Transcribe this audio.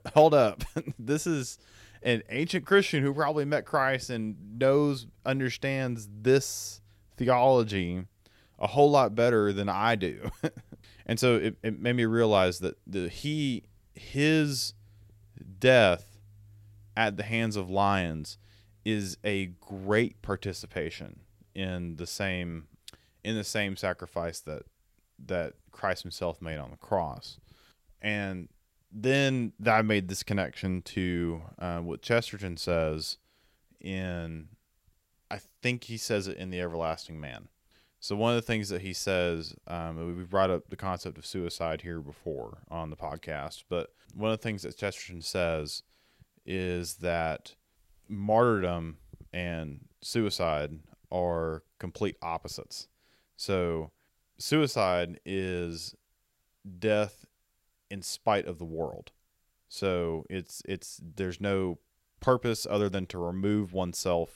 hold up this is an ancient christian who probably met christ and knows understands this theology a whole lot better than i do and so it, it made me realize that the he his Death at the hands of lions is a great participation in the same, in the same sacrifice that, that Christ himself made on the cross. And then I made this connection to uh, what Chesterton says in, I think he says it in The Everlasting Man. So one of the things that he says, um, we've brought up the concept of suicide here before on the podcast, but one of the things that Chesterton says is that martyrdom and suicide are complete opposites. So suicide is death in spite of the world. So it's it's there's no purpose other than to remove oneself.